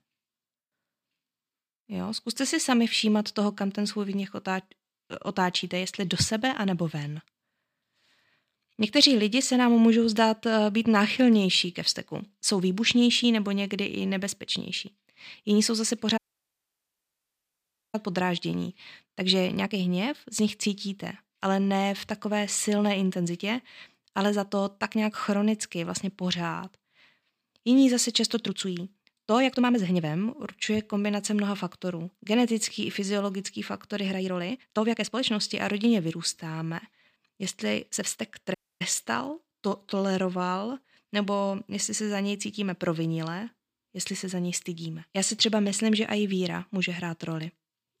Jo, zkuste si sami všímat toho, kam ten svůj otáčíte, jestli do sebe anebo ven. Někteří lidi se nám mohou zdát být náchylnější ke vzteku. Jsou výbušnější nebo někdy i nebezpečnější. Jiní jsou zase pořád podráždění, takže nějaký hněv z nich cítíte, ale ne v takové silné intenzitě, ale za to tak nějak chronicky, vlastně pořád. Jiní zase často trucují. To, jak to máme s hněvem, určuje kombinace mnoha faktorů. Genetický i fyziologický faktory hrají roli, to, v jaké společnosti a rodině vyrůstáme, jestli se vztek trestal, to- toleroval, nebo jestli se za něj cítíme provinile, jestli se za něj stydíme. Já si třeba myslím, že i víra může hrát roli,